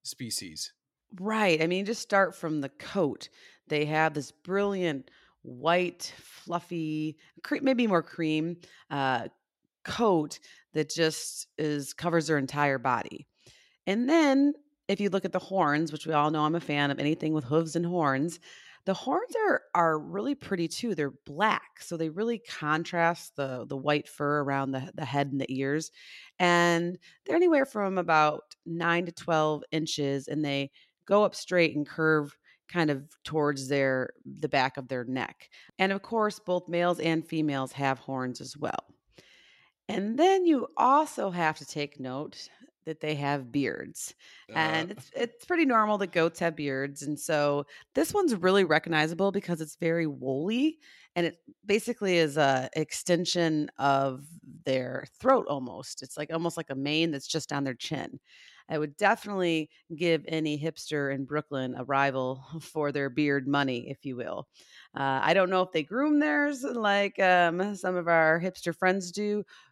species, right. I mean, just start from the coat. They have this brilliant white, fluffy, maybe more cream uh, coat that just is covers their entire body. And then, if you look at the horns, which we all know I'm a fan of anything with hooves and horns. The horns are are really pretty too. They're black, so they really contrast the, the white fur around the, the head and the ears. And they're anywhere from about nine to twelve inches, and they go up straight and curve kind of towards their the back of their neck. And of course, both males and females have horns as well. And then you also have to take note that they have beards, uh. and it's it's pretty normal that goats have beards, and so this one's really recognizable because it's very woolly, and it basically is a extension of their throat almost. It's like almost like a mane that's just on their chin. I would definitely give any hipster in Brooklyn a rival for their beard money, if you will. Uh, I don't know if they groom theirs like um, some of our hipster friends do,